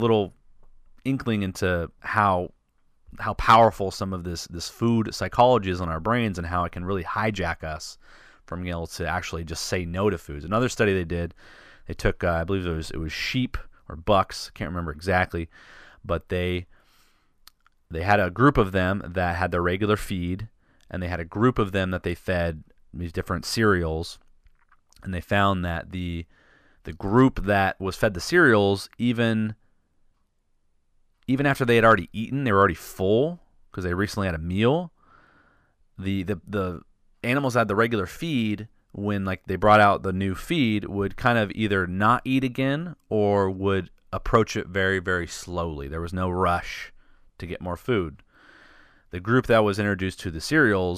little inkling into how how powerful some of this this food psychology is on our brains and how it can really hijack us from being able to actually just say no to foods another study they did they took uh, i believe it was, it was sheep or bucks i can't remember exactly but they they had a group of them that had their regular feed and they had a group of them that they fed these different cereals and they found that the the group that was fed the cereals even even after they had already eaten they were already full because they recently had a meal the the, the animals that had the regular feed when like they brought out the new feed, would kind of either not eat again or would approach it very very slowly. There was no rush to get more food. The group that was introduced to the